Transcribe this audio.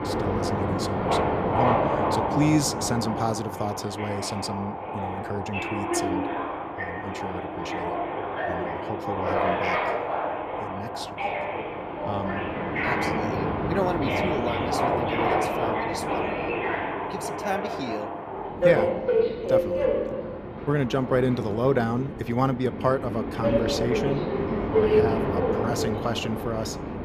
still is needing some more support at home so please send some positive thoughts his way send some you know encouraging tweets and um, i'm sure he would appreciate it and uh, hopefully we'll have him back next week um, absolutely we don't want to be too alarmist we think everything's fine we just want to give some time to heal yeah definitely we're going to jump right into the lowdown if you want to be a part of a conversation or have a pressing question for us